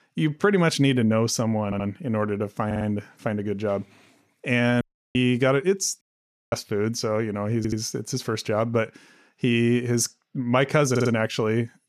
you pretty much need to know someone in order to find find a good job, and got it it's fast food, so you know he's it's his first job, but he his my cousin actually,